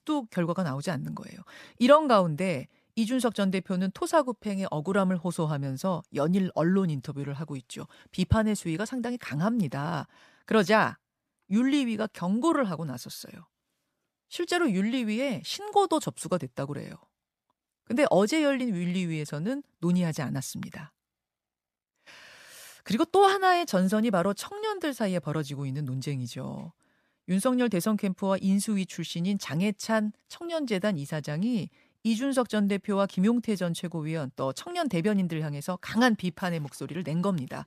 결과가 나오지 않는 거예요. 이런 가운데 이준석 전 대표는 토사구팽의 억울함을 호소하면서 연일 언론 인터뷰를 하고 있죠. 비판의 수위가 상당히 강합니다. 그러자 윤리위가 경고를 하고 나섰어요. 실제로 윤리위에 신고도 접수가 됐다고 그래요 근데 어제 열린 윤리위에서는 논의하지 않았습니다. 그리고 또 하나의 전선이 바로 청년들 사이에 벌어지고 있는 논쟁이죠. 윤석열 대선 캠프와 인수위 출신인 장혜찬 청년재단 이사장이 이준석 전 대표와 김용태 전 최고위원 또 청년 대변인들 향해서 강한 비판의 목소리를 낸 겁니다.